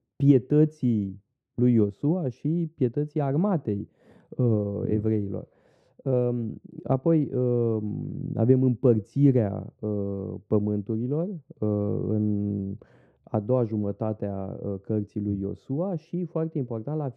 pietății lui Iosua și pietății armatei evreilor. Apoi avem împărțirea pământurilor în a doua jumătate a cărții lui Iosua și, foarte important, la